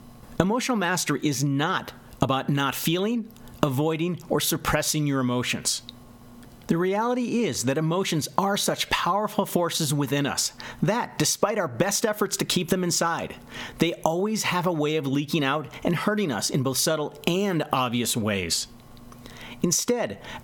Emotional mastery is not about not feeling, avoiding, or suppressing your emotions. The reality is that emotions are such powerful forces within us. That, despite our best efforts to keep them inside, they always have a way of leaking out and hurting us in both subtle and obvious ways. Instead,